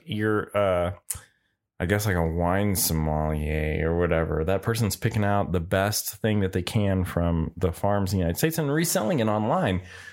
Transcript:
you're uh i guess like a wine sommelier or whatever that person's picking out the best thing that they can from the farms in the United States and reselling it online